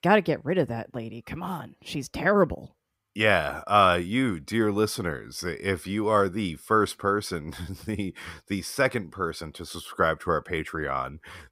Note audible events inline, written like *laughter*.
gotta get rid of that lady. Come on. She's terrible. Yeah, uh you dear listeners, if you are the first person, *laughs* the the second person to subscribe to our Patreon,